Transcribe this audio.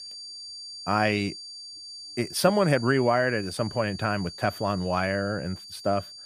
i it, someone had rewired it at some point in time with teflon wire and stuff